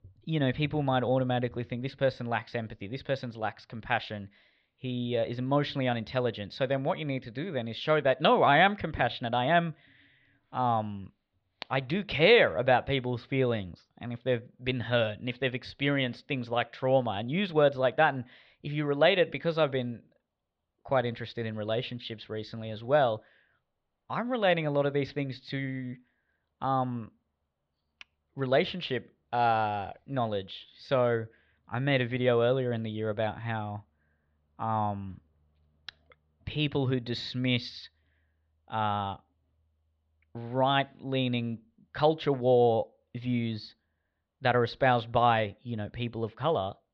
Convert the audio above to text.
You know, people might automatically think this person lacks empathy. This person lacks compassion. He uh, is emotionally unintelligent. So then, what you need to do then is show that no, I am compassionate. I am, um, I do care about people's feelings, and if they've been hurt, and if they've experienced things like trauma, and use words like that. And if you relate it, because I've been quite interested in relationships recently as well, I'm relating a lot of these things to um, relationship. Uh, knowledge. So, I made a video earlier in the year about how um, people who dismiss uh, right-leaning culture war views that are espoused by, you know, people of color